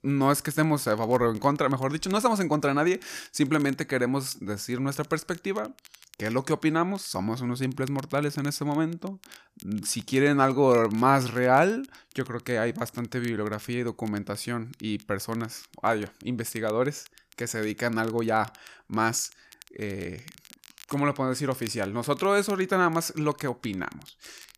No es que estemos a favor o en contra, mejor dicho, no estamos en contra de nadie. Simplemente queremos decir nuestra perspectiva, qué es lo que opinamos. Somos unos simples mortales en este momento. Si quieren algo más real, yo creo que hay bastante bibliografía y documentación y personas, adiós, investigadores que se dedican a algo ya más, eh, ¿cómo lo puedo decir? Oficial. Nosotros es ahorita nada más lo que opinamos.